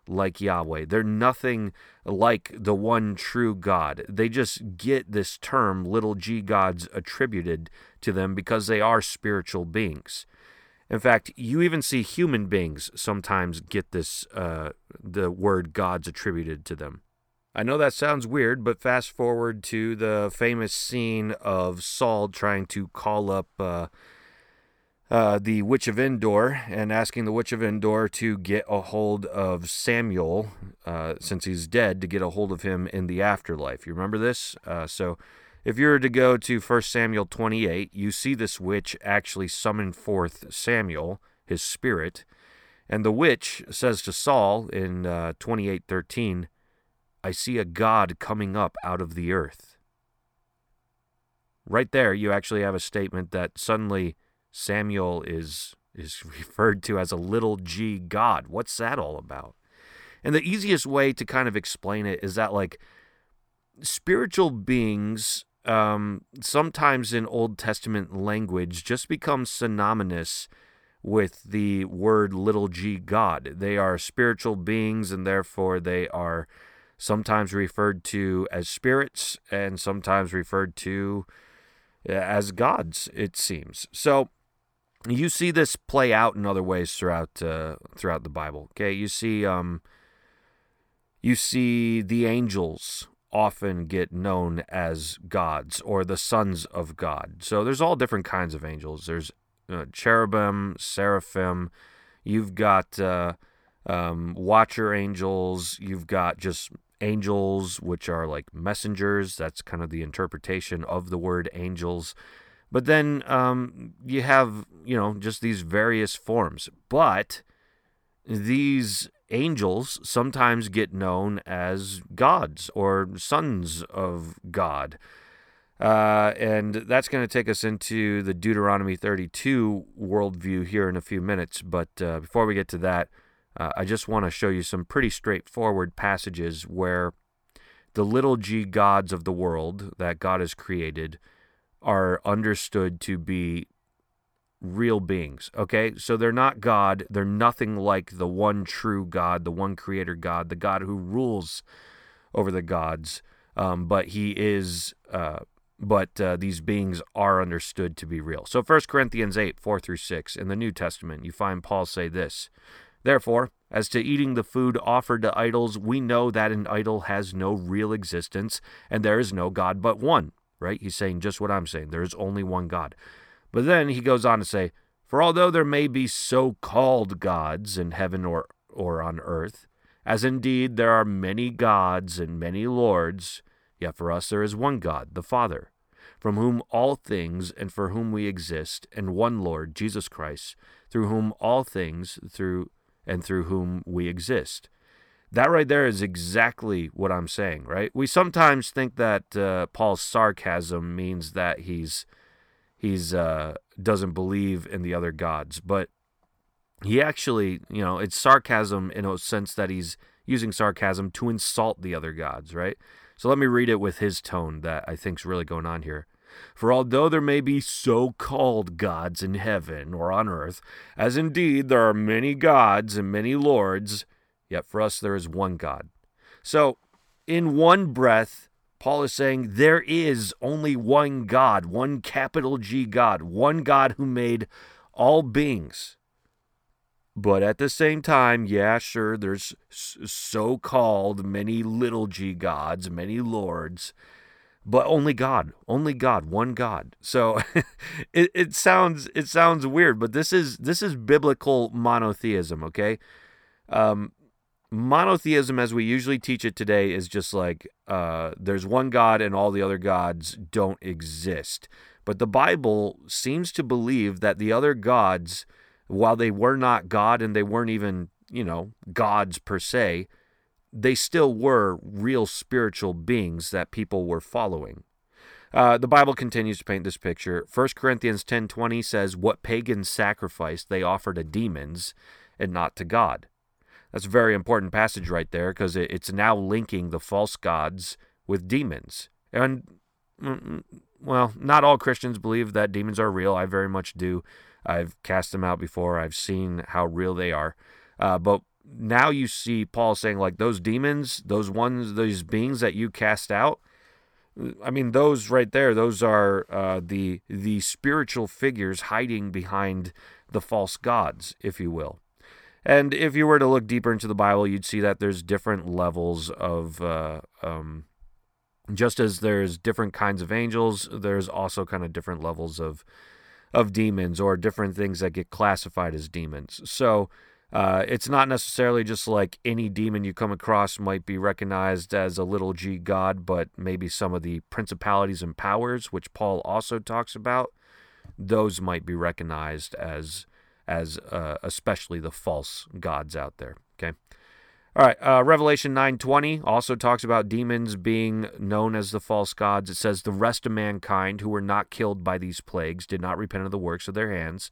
like yahweh they're nothing like the one true god they just get this term little g gods attributed to them because they are spiritual beings in fact you even see human beings sometimes get this uh the word gods attributed to them. i know that sounds weird but fast forward to the famous scene of saul trying to call up uh. Uh, the witch of Endor, and asking the witch of Endor to get a hold of Samuel, uh, since he's dead, to get a hold of him in the afterlife. You remember this? Uh, so, if you were to go to First Samuel 28, you see this witch actually summon forth Samuel, his spirit, and the witch says to Saul in 28:13, uh, "I see a God coming up out of the earth." Right there, you actually have a statement that suddenly. Samuel is is referred to as a little G God. What's that all about? And the easiest way to kind of explain it is that like spiritual beings um, sometimes in Old Testament language just become synonymous with the word little G God. They are spiritual beings and therefore they are sometimes referred to as spirits and sometimes referred to as gods, it seems so, you see this play out in other ways throughout uh, throughout the Bible. Okay, you see, um, you see the angels often get known as gods or the sons of God. So there's all different kinds of angels. There's uh, cherubim, seraphim. You've got uh, um, watcher angels. You've got just angels which are like messengers. That's kind of the interpretation of the word angels. But then um, you have, you know, just these various forms. But these angels sometimes get known as gods or sons of God. Uh, and that's going to take us into the Deuteronomy thirty-two worldview here in a few minutes. But uh, before we get to that, uh, I just want to show you some pretty straightforward passages where the little g gods of the world that God has created. Are understood to be real beings. Okay? So they're not God. They're nothing like the one true God, the one creator God, the God who rules over the gods. Um, but he is, uh, but uh, these beings are understood to be real. So 1 Corinthians 8, 4 through 6, in the New Testament, you find Paul say this Therefore, as to eating the food offered to idols, we know that an idol has no real existence and there is no God but one right he's saying just what i'm saying there is only one god but then he goes on to say for although there may be so-called gods in heaven or or on earth as indeed there are many gods and many lords yet for us there is one god the father from whom all things and for whom we exist and one lord jesus christ through whom all things through and through whom we exist that right there is exactly what I'm saying, right? We sometimes think that uh, Paul's sarcasm means that he's he's uh, doesn't believe in the other gods, but he actually, you know, it's sarcasm in a sense that he's using sarcasm to insult the other gods, right? So let me read it with his tone that I think is really going on here. For although there may be so-called gods in heaven or on earth, as indeed there are many gods and many lords. Yet yeah, for us there is one God, so in one breath Paul is saying there is only one God, one capital G God, one God who made all beings. But at the same time, yeah, sure, there's so-called many little g gods, many lords, but only God, only God, one God. So it, it sounds it sounds weird, but this is this is biblical monotheism, okay. Um, monotheism as we usually teach it today is just like uh, there's one god and all the other gods don't exist but the bible seems to believe that the other gods while they were not god and they weren't even you know gods per se they still were real spiritual beings that people were following. Uh, the bible continues to paint this picture first corinthians ten twenty says what pagan sacrifice they offer to demons and not to god. That's a very important passage right there because it's now linking the false gods with demons. And well, not all Christians believe that demons are real. I very much do. I've cast them out before, I've seen how real they are. Uh, but now you see Paul saying like those demons, those ones, those beings that you cast out, I mean those right there, those are uh, the the spiritual figures hiding behind the false gods, if you will. And if you were to look deeper into the Bible, you'd see that there's different levels of, uh, um, just as there's different kinds of angels, there's also kind of different levels of of demons or different things that get classified as demons. So uh, it's not necessarily just like any demon you come across might be recognized as a little g god, but maybe some of the principalities and powers, which Paul also talks about, those might be recognized as. As uh, especially the false gods out there. Okay, all right. Uh, Revelation 9:20 also talks about demons being known as the false gods. It says, "The rest of mankind who were not killed by these plagues did not repent of the works of their hands,